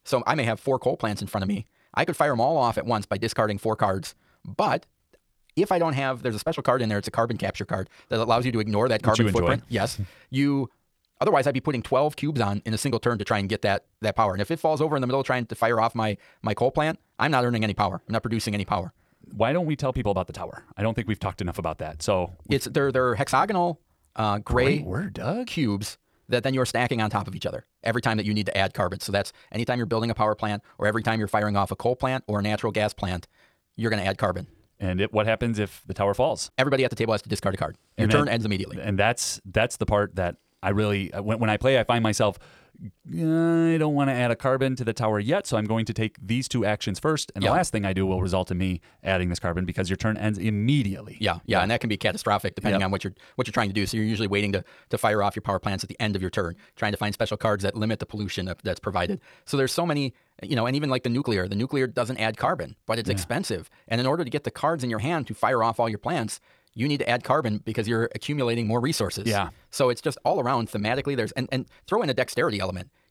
So I may have four coal plants in front of me. I could fire them all off at once by discarding four cards, but if I don't have there's a special card in there, it's a carbon capture card that allows you to ignore that carbon footprint. Enjoy. Yes. You otherwise I'd be putting twelve cubes on in a single turn to try and get that, that power. And if it falls over in the middle trying to fire off my, my coal plant, I'm not earning any power. I'm not producing any power. Why don't we tell people about the tower? I don't think we've talked enough about that. So it's they're they're hexagonal, uh, gray Great word, cubes that then you are stacking on top of each other. Every time that you need to add carbon, so that's anytime you're building a power plant or every time you're firing off a coal plant or a natural gas plant, you're going to add carbon. And it what happens if the tower falls, everybody at the table has to discard a card. Your and turn that, ends immediately, and that's that's the part that. I really when I play I find myself I don't want to add a carbon to the tower yet so I'm going to take these two actions first and yeah. the last thing I do will result in me adding this carbon because your turn ends immediately. Yeah, yeah, yeah. and that can be catastrophic depending yep. on what you're what you're trying to do so you're usually waiting to to fire off your power plants at the end of your turn trying to find special cards that limit the pollution that, that's provided. So there's so many you know and even like the nuclear the nuclear doesn't add carbon but it's yeah. expensive and in order to get the cards in your hand to fire off all your plants you need to add carbon because you're accumulating more resources yeah so it's just all around thematically there's and and throw in a dexterity element